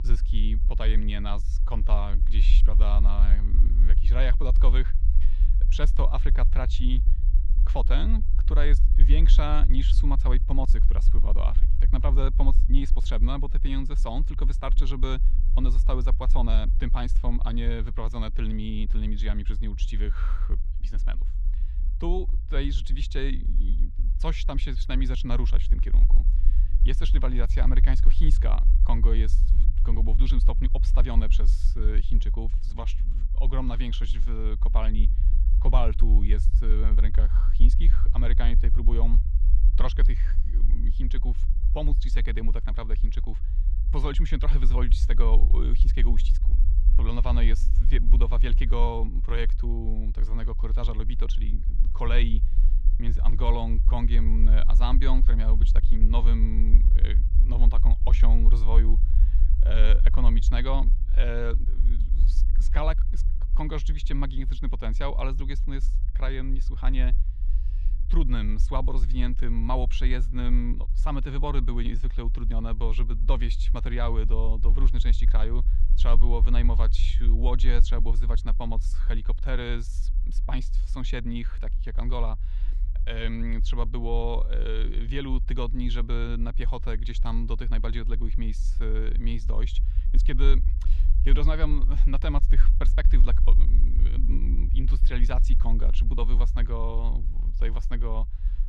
zyski potajemnie mnie na z konta gdzieś, prawda, na, w jakichś rajach podatkowych. Przez to Afryka traci kwotę, która jest większa niż suma całej pomocy, która spływa do Afryki. Tak naprawdę pomoc nie jest potrzebna, bo te pieniądze są, tylko wystarczy, żeby one zostały zapłacone tym państwom, a nie wyprowadzone tylnymi, tylnymi drzwiami przez nieuczciwych biznesmenów. Tu tutaj rzeczywiście coś tam się przynajmniej zaczyna ruszać w tym kierunku. Jest też rywalizacja amerykańsko-chińska. Kongo, jest, Kongo było w dużym stopniu obstawione przez Chińczyków, zwłaszcza w, ogromna większość w kopalni kobaltu jest w rękach chińskich. Amerykanie tutaj próbują troszkę tych Chińczyków pomóc, czy sekedy tak naprawdę Chińczyków. Pozwolić mu się trochę wyzwolić z tego chińskiego uścisku. Planowana jest budowa wielkiego projektu tak zwanego korytarza Lobito, czyli kolei. Między Angolą, Kongiem a Zambią, które miały być takim nowym nową taką osią rozwoju e, ekonomicznego. E, skala sk- Konga rzeczywiście ma gigantyczny potencjał, ale z drugiej strony jest krajem niesłychanie trudnym, słabo rozwiniętym, mało przejezdnym. No, same te wybory były niezwykle utrudnione, bo żeby dowieść materiały do, do, w różne części kraju, trzeba było wynajmować łodzie, trzeba było wzywać na pomoc helikoptery z, z państw sąsiednich, takich jak Angola. Trzeba było wielu tygodni, żeby na piechotę gdzieś tam do tych najbardziej odległych miejsc, miejsc dojść. Więc kiedy, kiedy rozmawiam na temat tych perspektyw dla industrializacji konga, czy budowy własnego, własnego